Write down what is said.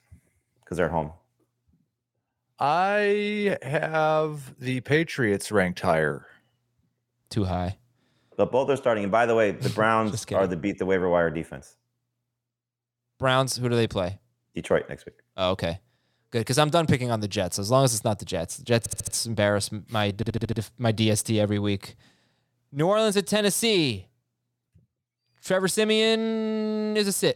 cuz they're at home. I have the Patriots ranked higher too high. But both are starting and by the way the Browns Just are the beat the waiver wire defense. Browns who do they play? Detroit next week. Oh, okay. Good cuz I'm done picking on the Jets. So as long as it's not the Jets. The Jets embarrass my my DST every week. New Orleans at Tennessee. Trevor Simeon is a sit.